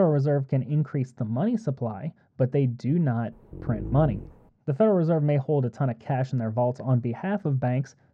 Reserve can increase the money supply, but they do not Print money. The Federal Reserve may hold a ton of cash in their vaults on behalf of banks,